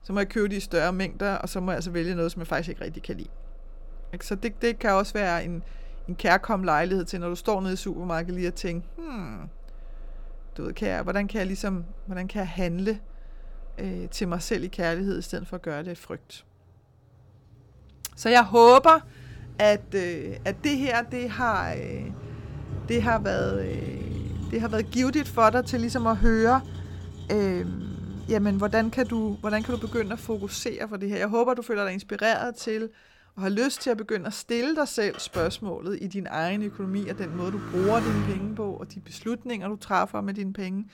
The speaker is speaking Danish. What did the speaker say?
så må jeg købe de større mængder, og så må jeg altså vælge noget, som jeg faktisk ikke rigtig kan lide. Så det, det kan også være en, en kærkom lejlighed til, når du står nede i supermarkedet lige og tænker, hmm, kan hvordan kan jeg hvordan kan jeg, ligesom, hvordan kan jeg handle øh, til mig selv i kærlighed i stedet for at gøre det et frygt så jeg håber at, øh, at det her det har øh, det har været øh, det har været givetigt for dig til ligesom, at høre øh, jamen hvordan kan du hvordan kan du begynde at fokusere på det her jeg håber du føler dig inspireret til og har lyst til at begynde at stille dig selv spørgsmålet i din egen økonomi og den måde, du bruger dine penge på og de beslutninger, du træffer med dine penge.